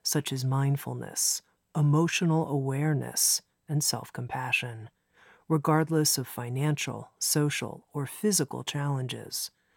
Such as mindfulness, emotional awareness, and self compassion, regardless of financial, social, or physical challenges.